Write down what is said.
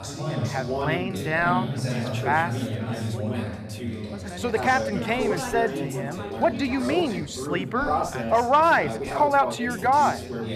and had lain down and was fast asleep. So the captain came and said to him, What do you mean, you sleeper? Arise, call out to your God.